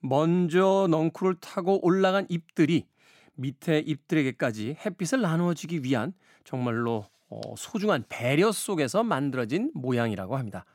먼저 넝쿨을 타고 올라간 잎들이 밑에 잎들에게까지 햇빛을 나누어지기 위한 정말로 소중한 배려 속에서 만들어진 모양이라고 합니다.